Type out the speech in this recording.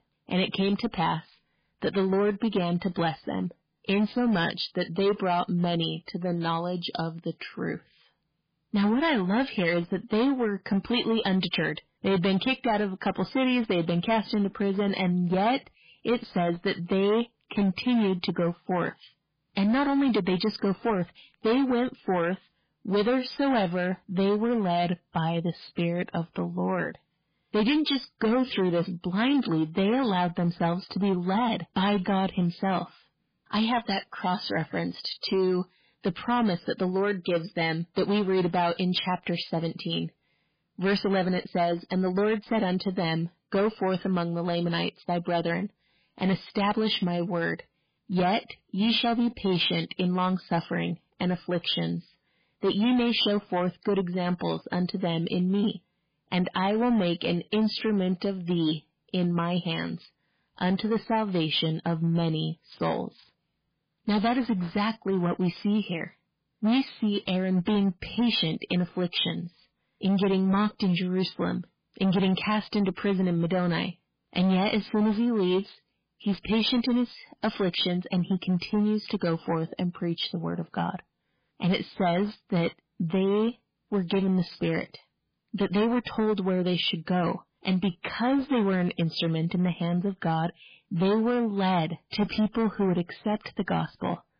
and it came to pass that the lord began to bless them insomuch that they brought many to the knowledge of the truth. now what i love here is that they were completely undeterred they had been kicked out of a couple cities they had been cast into prison and yet. It says that they continued to go forth. And not only did they just go forth, they went forth whithersoever they were led by the Spirit of the Lord. They didn't just go through this blindly, they allowed themselves to be led by God Himself. I have that cross referenced to the promise that the Lord gives them that we read about in chapter 17. Verse 11 it says, And the Lord said unto them, Go forth among the Lamanites, thy brethren and establish my word yet ye shall be patient in long suffering and afflictions that ye may show forth good examples unto them in me and i will make an instrument of thee in my hands unto the salvation of many souls now that is exactly what we see here we see aaron being patient in afflictions in getting mocked in jerusalem in getting cast into prison in madonai and yet as soon as he leaves He's patient in his afflictions and he continues to go forth and preach the word of God. And it says that they were given the Spirit, that they were told where they should go. And because they were an instrument in the hands of God, they were led to people who would accept the gospel